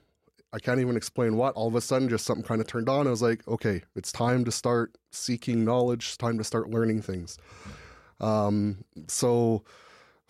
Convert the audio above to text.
I can't even explain what all of a sudden just something kind of turned on. I was like, okay, it's time to start seeking knowledge, it's time to start learning things. Um, so,